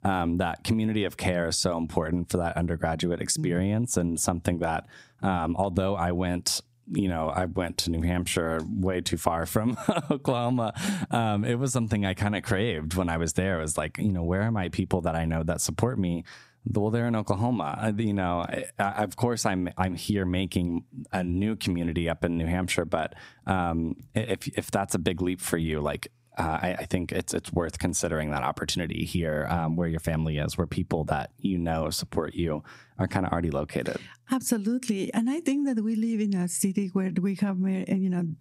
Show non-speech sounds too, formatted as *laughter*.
Um, that community of care is so important for that undergraduate experience, and something that, um, although I went, you know, I went to New Hampshire way too far from *laughs* Oklahoma, um, it was something I kind of craved when I was there. It Was like, you know, where are my people that I know that support me? Well, they're in Oklahoma. You know, I, I, of course, I'm I'm here making a new community up in New Hampshire, but um, if if that's a big leap for you, like. Uh, I, I think it's, it's worth considering that opportunity here um, where your family is, where people that you know support you are kind of already located. Absolutely, and I think that we live in a city where we have, you know,